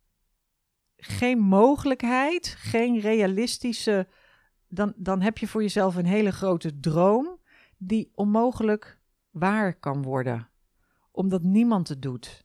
geen mogelijkheid, geen realistische. Dan, dan heb je voor jezelf een hele grote droom die onmogelijk waar kan worden, omdat niemand het doet.